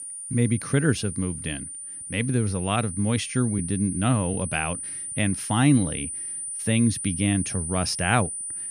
Maybe critters have moved in. Maybe there was a lot of moisture we didn't know about. And finally, things began to rust out.